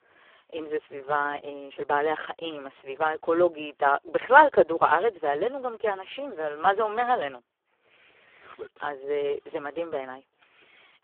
אם זה סביבה של בעלי החיים, הסביבה האקולוגית, בכלל כדור הארץ, ועלינו גם כאנשים ועל מה זה אומר עלינו. בהחלט. אז זה מדהים בעיניי.